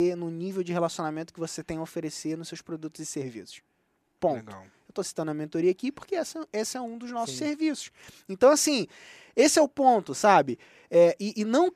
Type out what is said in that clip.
no nível de relacionamento que você tem a oferecer nos seus produtos e serviços Ponto. Legal. Tô citando a mentoria aqui, porque essa, essa é um dos nossos Sim. serviços. Então, assim, esse é o ponto, sabe? É, e, e não